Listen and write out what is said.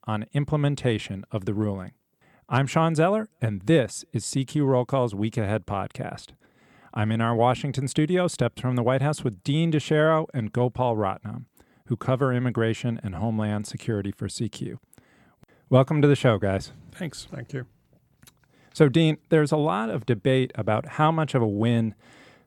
on implementation of the ruling. I'm Sean Zeller, and this is CQ Roll Call's Week Ahead podcast. I'm in our Washington studio, steps from the White House, with Dean DeCero and Gopal Ratnam, who cover immigration and homeland security for CQ. Welcome to the show, guys. Thanks. Thank you. So, Dean, there's a lot of debate about how much of a win